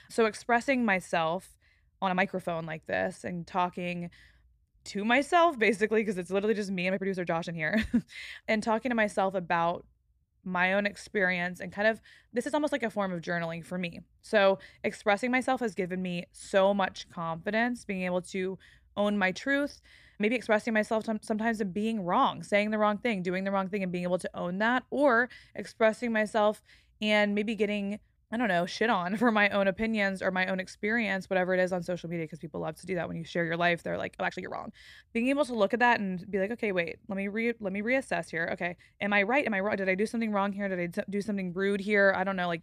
So expressing myself on a microphone like this and talking to myself, basically, because it's literally just me and my producer, Josh, in here, and talking to myself about. My own experience, and kind of this is almost like a form of journaling for me. So, expressing myself has given me so much confidence, being able to own my truth, maybe expressing myself sometimes and being wrong, saying the wrong thing, doing the wrong thing, and being able to own that, or expressing myself and maybe getting. I don't know shit on for my own opinions or my own experience, whatever it is, on social media because people love to do that when you share your life. They're like, "Oh, actually, you're wrong." Being able to look at that and be like, "Okay, wait, let me re- let me reassess here. Okay, am I right? Am I wrong? Did I do something wrong here? Did I do something rude here? I don't know.